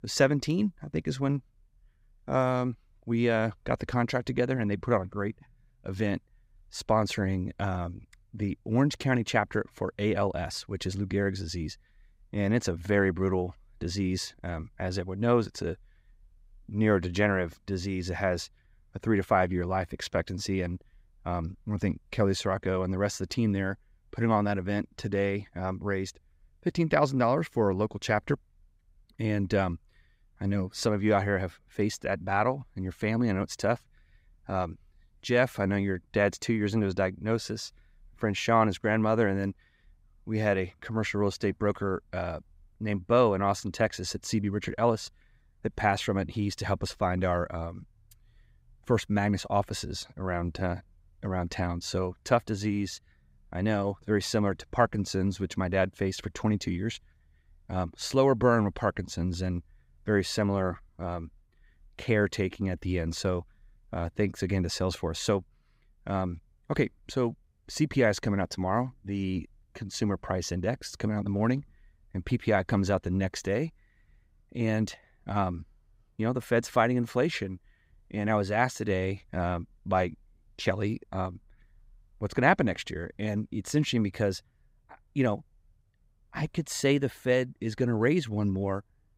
of 17, I think is when um, we uh, got the contract together and they put on a great event sponsoring um, the Orange County chapter for ALS, which is Lou Gehrig's disease. And it's a very brutal disease. Um, as everyone knows, it's a neurodegenerative disease, that has a three to five year life expectancy. And um, I think Kelly Sirocco and the rest of the team there putting on that event today um, raised $15,000 for a local chapter. And um, I know some of you out here have faced that battle in your family. I know it's tough. Um, Jeff, I know your dad's two years into his diagnosis, friend Sean, his grandmother. And then we had a commercial real estate broker uh, named Bo in Austin, Texas at CB Richard Ellis, passed from it he's to help us find our um, first magnus offices around uh, around town so tough disease i know very similar to parkinson's which my dad faced for 22 years um, slower burn with parkinson's and very similar um, caretaking at the end so uh, thanks again to salesforce so um, okay so cpi is coming out tomorrow the consumer price index is coming out in the morning and ppi comes out the next day and um, you know, the Fed's fighting inflation. And I was asked today uh, by Kelly um, what's going to happen next year. And it's interesting because, you know, I could say the Fed is going to raise one more.